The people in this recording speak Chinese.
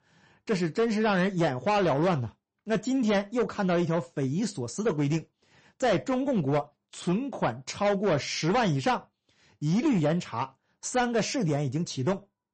，这是真是让人眼花缭乱呐、啊。那今天又看到了一条匪夷所思的规定，在中共国存款超过十万以上，一律严查。三个试点已经启动